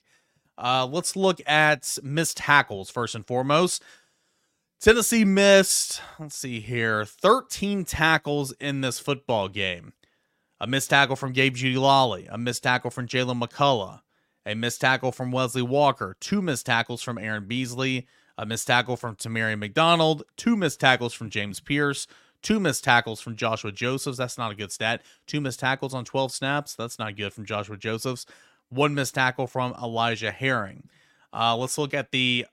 Uh, let's look at missed tackles first and foremost. Tennessee missed. Let's see here, 13 tackles in this football game. A missed tackle from Gabe Judy Lolly. A missed tackle from Jalen McCullough. A missed tackle from Wesley Walker. Two missed tackles from Aaron Beasley. A missed tackle from Tamaria McDonald. Two missed tackles from James Pierce. Two missed tackles from Joshua Josephs. That's not a good stat. Two missed tackles on 12 snaps. That's not good from Joshua Josephs. One missed tackle from Elijah Herring. Uh, let's look at the